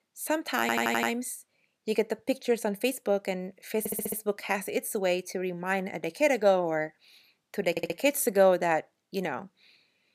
sometimes you get the pictures on Facebook, and Facebook has its way to remind a decade ago or two decades ago that, you know,